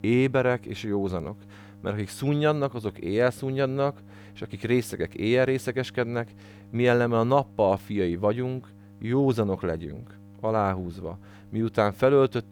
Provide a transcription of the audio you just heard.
éberek és józanok. Mert akik szunnyadnak, azok éjjel szunnyadnak, és akik részegek éjjel részegeskednek, mi a nappal fiai vagyunk, józanok legyünk. Aláhúzva, miután